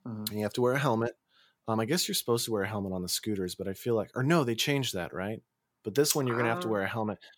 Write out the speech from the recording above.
and you have to wear a helmet um i guess you're supposed to wear a helmet on the scooters but i feel like or no they changed that right but this one you're gonna uh... have to wear a helmet